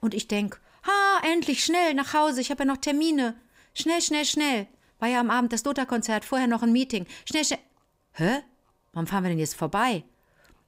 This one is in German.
und ich denke, ha, endlich schnell nach Hause, ich habe ja noch Termine. Schnell, schnell, schnell. War ja am Abend das Dota-Konzert, vorher noch ein Meeting. Schnell, schnell. Hä? Warum fahren wir denn jetzt vorbei?